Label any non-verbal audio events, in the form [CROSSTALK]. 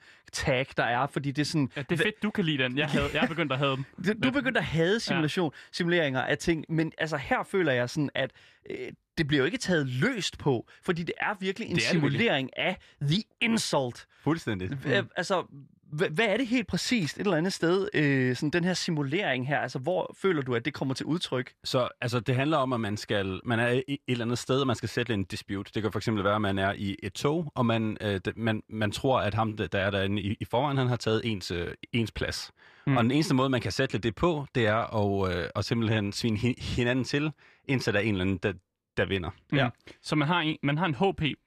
Tag der er, fordi det er sådan. Ja, det er fedt, du kan lide den. Jeg havde, [LAUGHS] jeg er begyndt at have du begyndt den. Du begyndte at have simulation, ja. simuleringer af ting. Men altså her føler jeg sådan at uh, det bliver jo ikke taget løst på, fordi det er virkelig en er simulering virkelig. af The Insult. Ja, fuldstændig. Uh, altså hvad er det helt præcist et eller andet sted, øh, sådan den her simulering her? Altså, hvor føler du, at det kommer til udtryk? Så altså, det handler om, at man, skal, man er et eller andet sted, og man skal sætte en dispute. Det kan for eksempel være, at man er i et tog, og man, øh, man, man tror, at ham, der er derinde i, i forvejen, han har taget ens, øh, ens plads. Mm. Og den eneste måde, man kan sætte det på, det er at, og øh, simpelthen svine hinanden til, indtil der er en eller anden, der, der vinder. Ja. Ja. Så man har, en, man har en